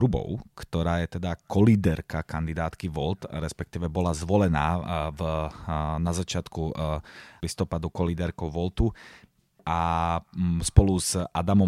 ktorá je teda kolíderka kandidátky Volt, respektive bola zvolená v, na začiatku listopadu kolíderkou Voltu a spolu s